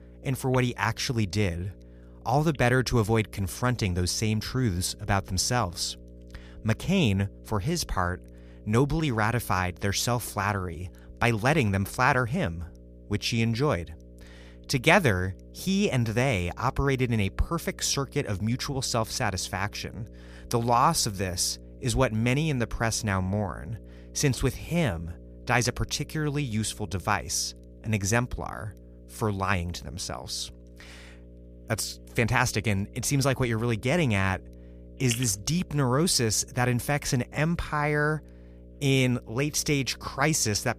and for what he actually did, all the better to avoid confronting those same truths about themselves. McCain, for his part, nobly ratified their self flattery by letting them flatter him, which he enjoyed. Together, he and they operated in a perfect circuit of mutual self satisfaction. The loss of this is what many in the press now mourn, since with him dies a particularly useful device, an exemplar for lying to themselves. That's fantastic. And it seems like what you're really getting at is this deep neurosis that infects an empire in late stage crisis that